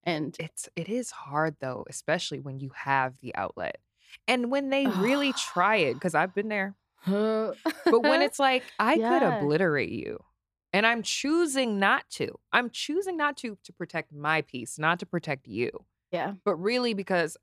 And it's it is hard though, especially when you have the outlet. And when they really try it cuz I've been there. but when it's like I yeah. could obliterate you and i'm choosing not to i'm choosing not to to protect my peace not to protect you yeah but really because